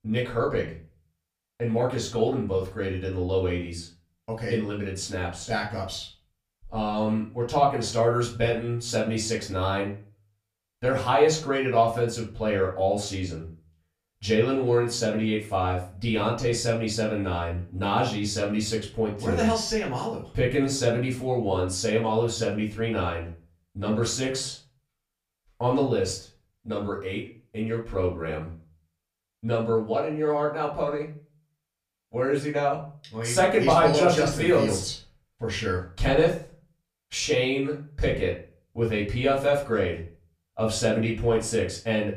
Nick Herbig and Marcus Golden, both graded in the low 80s. Okay. In limited snaps, backups. Um, we're talking starters: Benton seventy six nine, their highest graded offensive player all season. Jalen Warren seventy eight five, Deontay seventy seven nine, Najee seventy six point two. Where the hell Sayamalu? Pickens seventy four one, Sayamalu seventy three nine. Number six on the list. Number eight in your program. Number what in your heart now, Pony? Where is he now? Well, he, Second behind Justin, Justin Fields. Fields for sure. Kenneth. Shane Pickett with a PFF grade of 70.6. And